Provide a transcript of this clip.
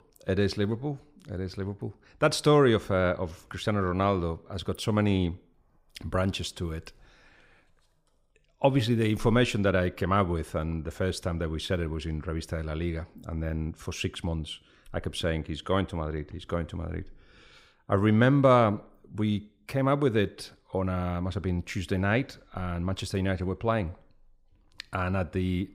It is Liverpool. It is Liverpool. That story of uh, of Cristiano Ronaldo has got so many branches to it. Obviously, the information that I came up with and the first time that we said it was in Revista de la Liga, and then for six months I kept saying he's going to Madrid, he's going to Madrid. I remember. We came up with it on a must have been Tuesday night, and Manchester United were playing. And at the, uh,